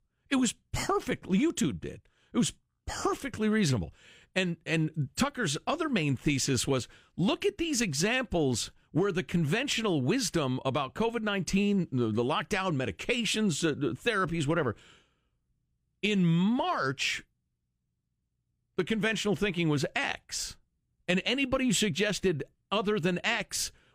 It was perfectly, YouTube did. It was perfectly reasonable. And and Tucker's other main thesis was look at these examples where the conventional wisdom about COVID 19, the, the lockdown, medications, uh, the therapies, whatever. In March, the conventional thinking was X. And anybody who suggested other than X